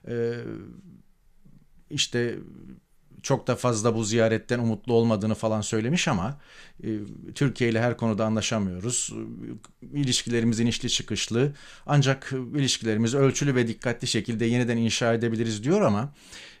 e, işte çok da fazla bu ziyaretten umutlu olmadığını falan söylemiş ama Türkiye ile her konuda anlaşamıyoruz. İlişkilerimiz inişli çıkışlı ancak ilişkilerimiz ölçülü ve dikkatli şekilde yeniden inşa edebiliriz diyor ama